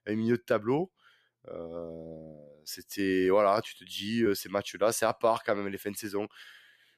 un milieu de tableau, euh c'était voilà tu te dis ces matchs là c'est à part quand même les fins de saison